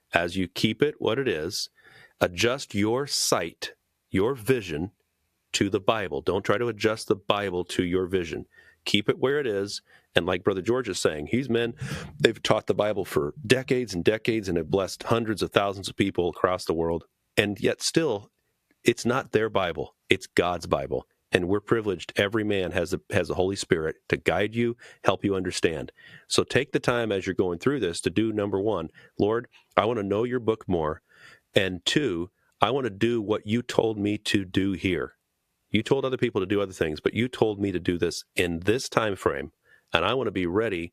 as you keep it what it is adjust your sight your vision to the bible don't try to adjust the bible to your vision keep it where it is and like brother george is saying he's men they've taught the bible for decades and decades and have blessed hundreds of thousands of people across the world and yet still it's not their bible it's god's bible and we're privileged every man has a, has a holy spirit to guide you help you understand so take the time as you're going through this to do number one lord i want to know your book more and two i want to do what you told me to do here you told other people to do other things, but you told me to do this in this time frame. And I want to be ready